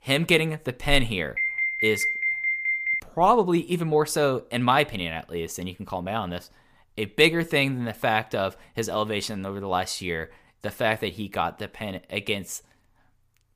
Him getting the pen here is. Probably even more so, in my opinion at least, and you can call me out on this, a bigger thing than the fact of his elevation over the last year. The fact that he got the pen against